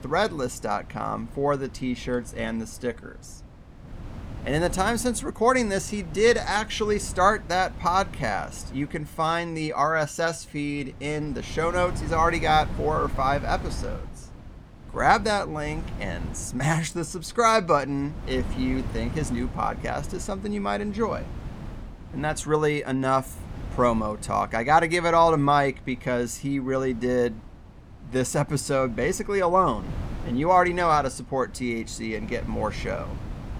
for the t-shirts and the stickers. And in the time since recording this, he did actually start that podcast. You can find the RSS feed in the show notes. He's already got four or five episodes. Grab that link and smash the subscribe button if you think his new podcast is something you might enjoy. And that's really enough promo talk. I got to give it all to Mike because he really did. This episode basically alone, and you already know how to support THC and get more show.